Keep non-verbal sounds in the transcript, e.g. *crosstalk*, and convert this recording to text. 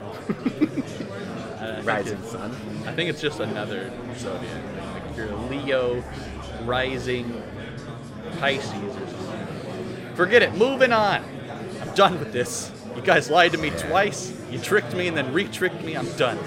*laughs* I don't know. I, I rising think. sun. I think it's just another Zodiac thing. Like you're a Leo rising Pisces or something. I don't know. Forget it. Moving on. I'm done with this. You guys lied to me yeah. twice. You tricked me and then re-tricked me. I'm done.